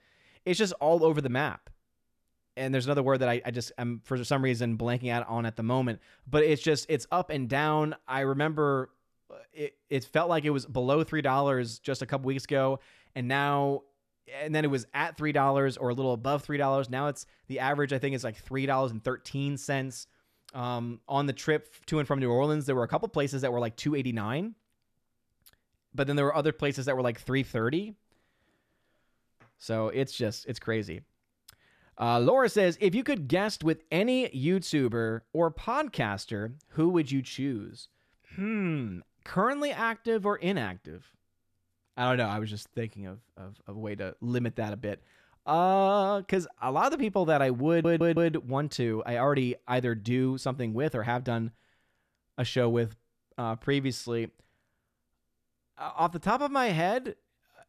it's just all over the map. And there's another word that I, I just am, for some reason, blanking out on at the moment. But it's just. It's up and down. I remember. It, it felt like it was below $3 just a couple weeks ago. And now, and then it was at $3 or a little above $3. Now it's the average, I think, is like $3.13. Um, on the trip to and from New Orleans, there were a couple places that were like two eighty nine, But then there were other places that were like 3 30 So it's just, it's crazy. Uh, Laura says if you could guest with any YouTuber or podcaster, who would you choose? Hmm. Currently active or inactive, I don't know I was just thinking of of, of a way to limit that a bit uh because a lot of the people that I would want to I already either do something with or have done a show with uh previously uh, off the top of my head,